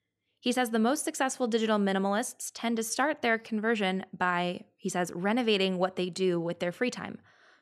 He says the most successful digital minimalists tend to start their conversion by, he says, renovating what they do with their free time,